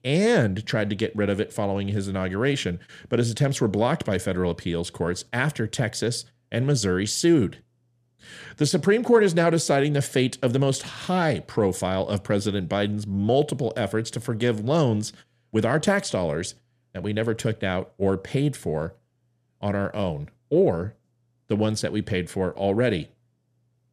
and tried to get rid of it following his inauguration, but his attempts were blocked by federal appeals courts after Texas and Missouri sued. The Supreme Court is now deciding the fate of the most high profile of President Biden's multiple efforts to forgive loans with our tax dollars that we never took out or paid for on our own, or the ones that we paid for already